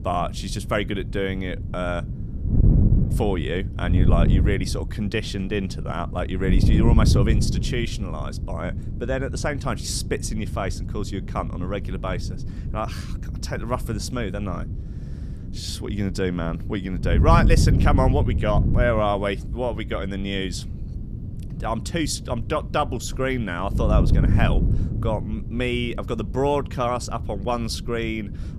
but she's just very good at doing it uh for you and you like you're really sort of conditioned into that like you really you're almost sort of institutionalized by it but then at the same time she spits in your face and calls you a cunt on a regular basis and like, i take the rough for the smooth and i just what are you going to do man what are you going to do right listen come on what we got where are we what have we got in the news i'm too i i'm do- double screen now i thought that was going to help got me i've got the broadcast up on one screen